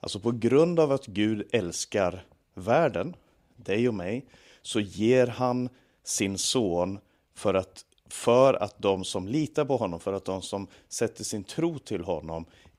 Alltså på grund av att Gud älskar världen, dig och mig, så ger han sin son för att, för att de som litar på honom, för att de som sätter sin tro till honom